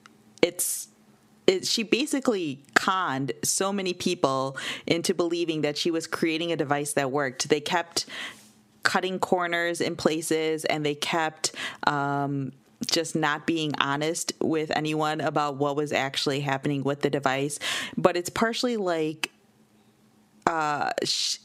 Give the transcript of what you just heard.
it's it. She basically conned so many people into believing that she was creating a device that worked. They kept cutting corners in places, and they kept. um just not being honest with anyone about what was actually happening with the device but it's partially like uh sh-